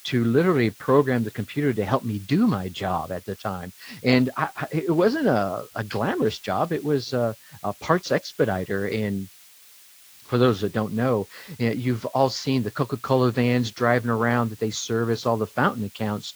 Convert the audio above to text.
to literally program the computer to help me do my job at the time and I, I, it wasn't a, a glamorous job it was a, a parts expediter in for those that don't know, you know you've all seen the coca-cola vans driving around that they service all the fountain accounts